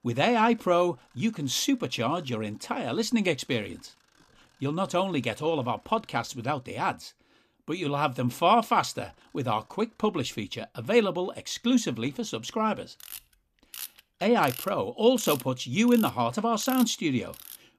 With AI Pro, you can supercharge your entire listening experience. You'll not only get all of our podcasts without the ads, but you'll have them far faster with our quick publish feature available exclusively for subscribers. AI Pro also puts you in the heart of our sound studio,